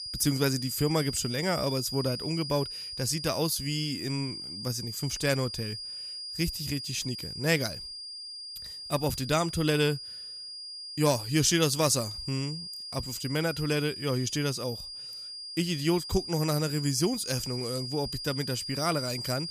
Beziehungsweise die Firma gibt es schon länger, aber es wurde halt umgebaut. Das sieht da aus wie im, weiß ich nicht, 5-Sterne-Hotel. Richtig, richtig schnicke. Na ne, geil. Ab auf die Damentoilette. Ja, hier steht das Wasser. Hm? Ab auf die Männertoilette, ja, hier steht das auch. Ich, Idiot, guck noch nach einer Revisionsöffnung irgendwo, ob ich da mit der Spirale rein kann.